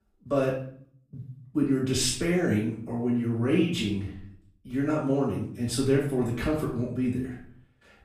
but when you're despairing or when you're raging, you're not mourning, and so therefore the comfort won't be there.